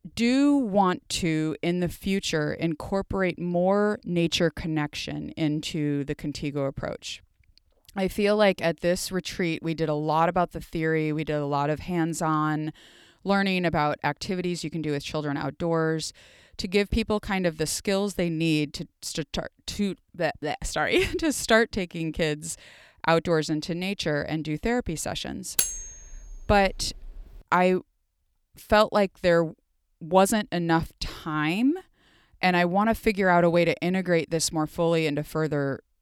do want to in the future incorporate more nature connection into the contigo approach I feel like at this retreat we did a lot about the theory, we did a lot of hands-on learning about activities you can do with children outdoors to give people kind of the skills they need to start, to that sorry to start taking kids outdoors into nature and do therapy sessions. But I felt like there wasn't enough time and I want to figure out a way to integrate this more fully into further